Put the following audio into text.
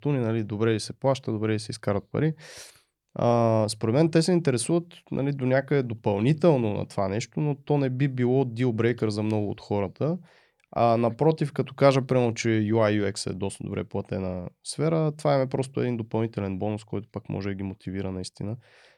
нали, добре ли се плаща, добре ли се изкарат пари според мен те се интересуват нали, до някъде допълнително на това нещо, но то не би било deal breaker за много от хората. А напротив, като кажа прямо, че UI UX е доста добре платена сфера, това е просто един допълнителен бонус, който пък може да ги мотивира наистина.